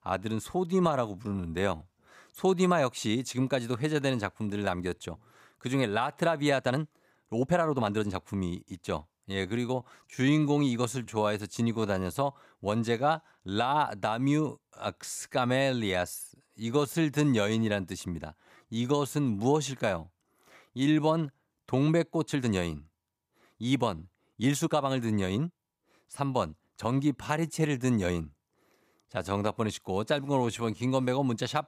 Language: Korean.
아들은 소디마라고 부르는데요. 소디마 역시 지금까지도 회자되는 작품들을 남겼죠. 그중에 라트라비아타는 오페라로도 만들어진 작품이 있죠. 예, 그리고 주인공이 이것을 좋아해서 지니고 다녀서 원제가 라나뮤스카멜리아스 이것을 든 여인이라는 뜻입니다. 이것은 무엇일까요 1번 동백꽃을 든 여인 2번 일수 가방을 든 여인 3번 전기 파리채를 든 여인 자 정답 보내시고 짧은 건 50원 긴건 100원 문자